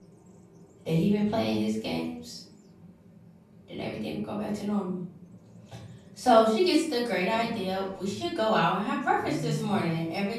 that he'd been playing his games and everything will go back to normal. So she gets the great idea, we should go out and have breakfast this morning. And